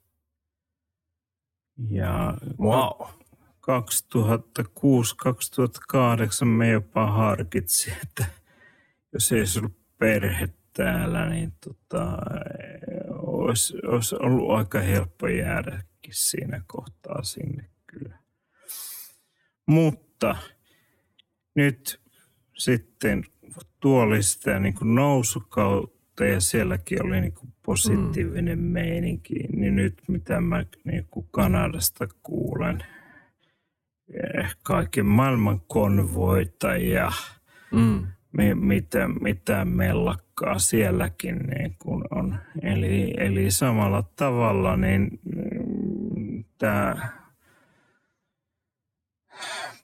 Ja wow. 2006-2008 me jopa harkitsin, että jos ei ollut perhe täällä, niin tota, olisi, olisi ollut aika helppo jäädäkin siinä kohtaa sinne kyllä. Mutta nyt sitten tuolista oli sitä niin kuin nousukautta ja sielläkin oli niin kuin positiivinen mm. meininki. Niin nyt mitä mä niin kuin Kanadasta kuulen kaiken maailman konvoita ja mm. me, mitä, mitä mellakkaa sielläkin niin kuin on. Eli, eli samalla tavalla niin, tämä